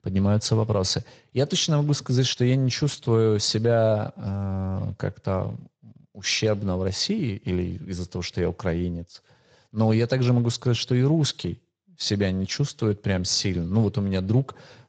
поднимаются вопросы. Я точно могу сказать, что я не чувствую себя uh, как-то ущербно в России или из-за того, что я украинец, но я также могу сказать, что и русский себя не чувствует прям сильно. Ну вот у меня друг